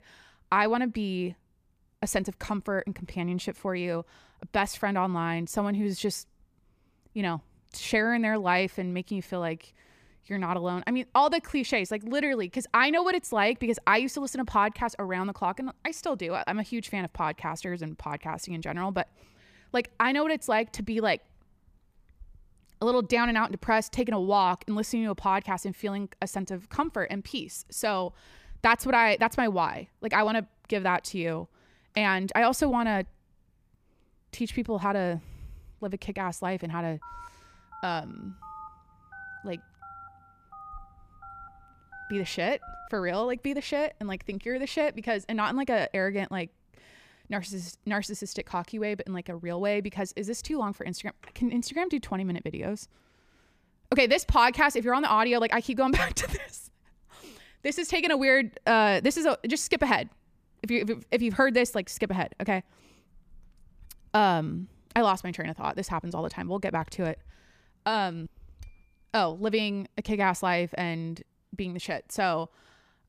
I want to be a sense of comfort and companionship for you, a best friend online, someone who's just, you know, sharing their life and making you feel like, you're not alone i mean all the cliches like literally because i know what it's like because i used to listen to podcasts around the clock and i still do i'm a huge fan of podcasters and podcasting in general but like i know what it's like to be like a little down and out and depressed taking a walk and listening to a podcast and feeling a sense of comfort and peace so that's what i that's my why like i want to give that to you and i also want to teach people how to live a kick-ass life and how to um like be the shit for real. Like be the shit and like think you're the shit because and not in like an arrogant, like narcissist narcissistic cocky way, but in like a real way. Because is this too long for Instagram? Can Instagram do 20 minute videos? Okay, this podcast, if you're on the audio, like I keep going back to this. This is taking a weird, uh this is a just skip ahead. If you if you've heard this, like skip ahead, okay. Um I lost my train of thought. This happens all the time. We'll get back to it. Um oh, living a kick ass life and being the shit. So,